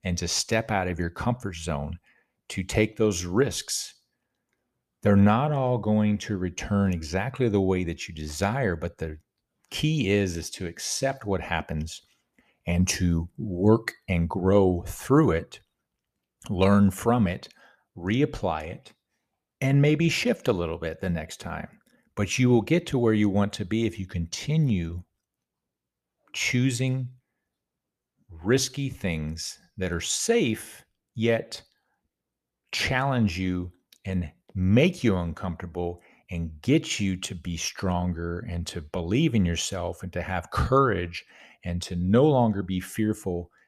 and to step out of your comfort zone to take those risks. They're not all going to return exactly the way that you desire, but the key is is to accept what happens and to work and grow through it, learn from it, reapply it and maybe shift a little bit the next time. But you will get to where you want to be if you continue choosing risky things that are safe, yet challenge you and make you uncomfortable and get you to be stronger and to believe in yourself and to have courage and to no longer be fearful